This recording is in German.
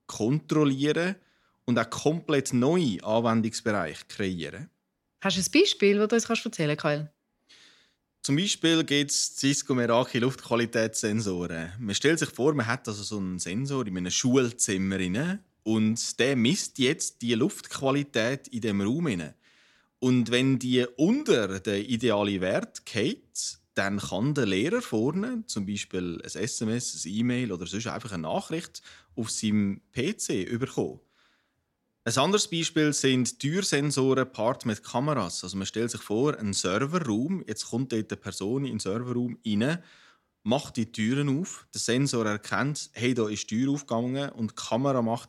kontrollieren. Und einen komplett neue Anwendungsbereich kreieren. Hast du ein Beispiel, das du uns erzählen kannst? Zum Beispiel gibt es die Cisco Meraki Luftqualitätssensoren. Man stellt sich vor, man hat also so einen Sensor in einem Schulzimmer. Und der misst jetzt die Luftqualität in dem Raum. Und wenn die unter den idealen Wert geht, dann kann der Lehrer vorne zum Beispiel ein SMS, ein E-Mail oder so, einfach eine Nachricht auf seinem PC überkommen. Ein anderes Beispiel sind Türsensoren Part mit Kameras. Also man stellt sich vor, ein Serverraum, jetzt kommt dort eine Person in den Serverraum inne macht die Türen auf, der Sensor erkennt, hey, da ist die Tür aufgegangen und die Kamera